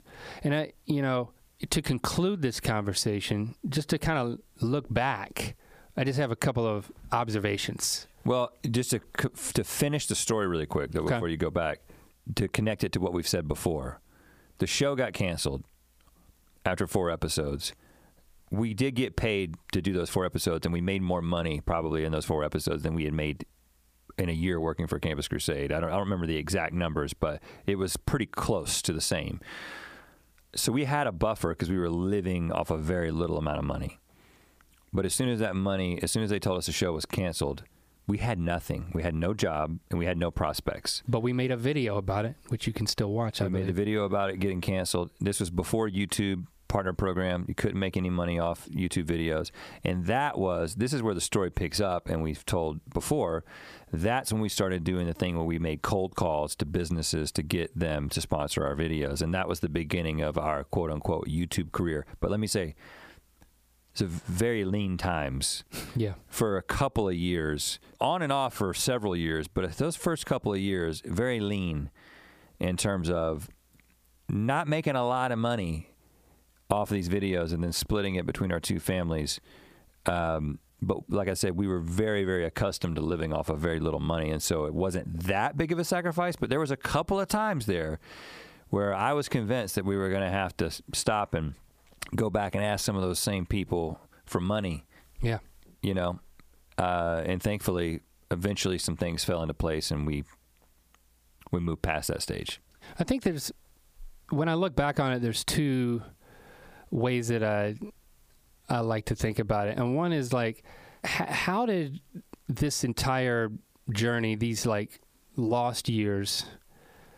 and I, you know to conclude this conversation just to kind of look back i just have a couple of observations well just to, to finish the story really quick before okay. you go back to connect it to what we've said before the show got canceled after four episodes. We did get paid to do those four episodes and we made more money probably in those four episodes than we had made in a year working for Campus Crusade. I don't, I don't remember the exact numbers, but it was pretty close to the same. So we had a buffer because we were living off a very little amount of money. But as soon as that money, as soon as they told us the show was canceled, we had nothing. we had no job, and we had no prospects. but we made a video about it, which you can still watch. We I made a video about it getting canceled. This was before YouTube partner program. You couldn't make any money off YouTube videos, and that was this is where the story picks up, and we've told before that's when we started doing the thing where we made cold calls to businesses to get them to sponsor our videos, and that was the beginning of our quote unquote YouTube career. But let me say, it's a very lean times, yeah, for a couple of years on and off for several years but those first couple of years very lean in terms of not making a lot of money off of these videos and then splitting it between our two families um, but like i said we were very very accustomed to living off of very little money and so it wasn't that big of a sacrifice but there was a couple of times there where i was convinced that we were going to have to stop and go back and ask some of those same people for money yeah you know uh, and thankfully eventually some things fell into place and we we moved past that stage i think there's when i look back on it there's two ways that i, I like to think about it and one is like h- how did this entire journey these like lost years